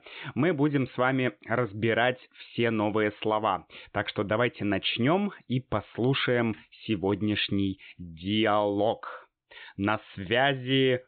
мы будем с вами разбирать все новые слова. Так что давайте начнем и послушаем сегодняшний диалог. На связи